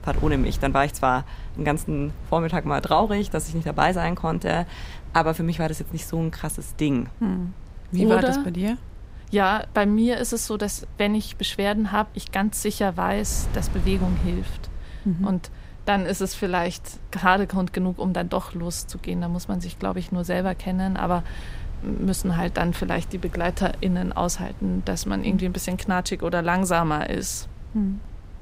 fahrt ohne mich. Dann war ich zwar den ganzen Vormittag mal traurig, dass ich nicht dabei sein konnte, aber für mich war das jetzt nicht so ein krasses Ding. Hm. Wie Oder, war das bei dir? Ja, bei mir ist es so, dass wenn ich Beschwerden habe, ich ganz sicher weiß, dass Bewegung hilft. Hm. Und dann ist es vielleicht gerade genug, um dann doch loszugehen. Da muss man sich, glaube ich, nur selber kennen, aber Müssen halt dann vielleicht die BegleiterInnen aushalten, dass man irgendwie ein bisschen knatschig oder langsamer ist.